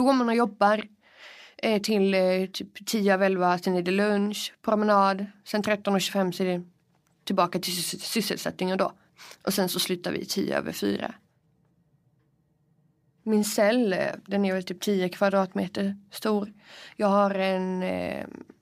går man och jobbar till typ 10 11, sen är det lunch, promenad, sen 13:25 tillbaka till sys- sysselsättningen då. Och sen så slutar vi 10 över 4. Min cell den är väl typ tio kvadratmeter stor. Jag har en